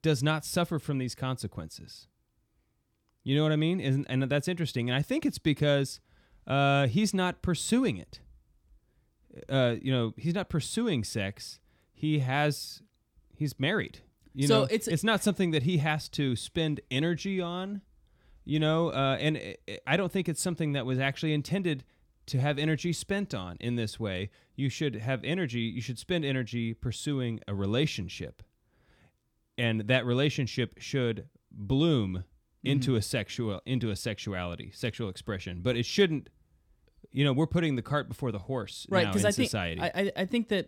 does not suffer from these consequences you know what i mean and that's interesting and i think it's because uh, he's not pursuing it uh, you know he's not pursuing sex he has he's married you so know it's, it's not something that he has to spend energy on you know uh, and i don't think it's something that was actually intended to have energy spent on in this way, you should have energy. You should spend energy pursuing a relationship, and that relationship should bloom mm-hmm. into a sexual into a sexuality, sexual expression. But it shouldn't. You know, we're putting the cart before the horse, right? Because I, I I think that